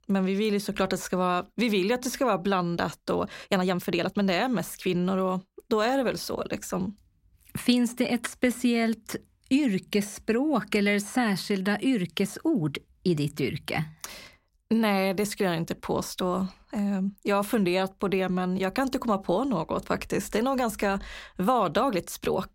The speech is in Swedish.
Men vi vill ju såklart att det, ska vara, vi vill ju att det ska vara blandat och gärna jämfördelat. Men det är mest kvinnor och då är det väl så. Liksom. Finns det ett speciellt yrkesspråk eller särskilda yrkesord i ditt yrke? Nej, det skulle jag inte påstå. Jag har funderat på det men jag kan inte komma på något faktiskt. Det är nog ganska vardagligt